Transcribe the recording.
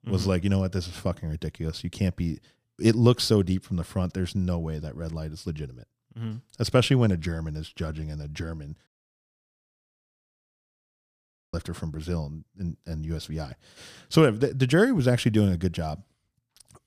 was mm-hmm. like you know what this is fucking ridiculous you can't be it looks so deep from the front there's no way that red light is legitimate mm-hmm. especially when a german is judging and a german lifter from Brazil and, and USVI. So the, the jury was actually doing a good job